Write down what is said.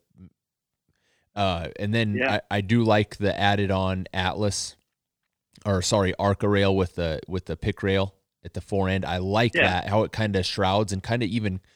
uh and then yeah. I, I do like the added on atlas or sorry, arca rail with the with the pick rail at the fore end. I like yeah. that how it kind of shrouds and kind of even